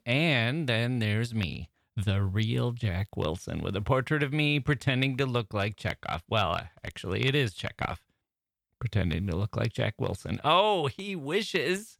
and then there's me the real Jack Wilson with a portrait of me pretending to look like Chekhov. Well actually it is Chekhov. Pretending to look like Jack Wilson. Oh, he wishes.